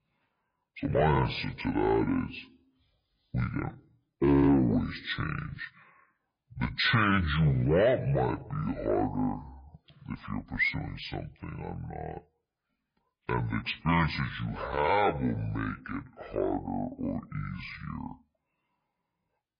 so my answer to that is, we can always change. The change you want might be harder if you're pursuing something I'm not, and the experiences you have will make it harder or easier.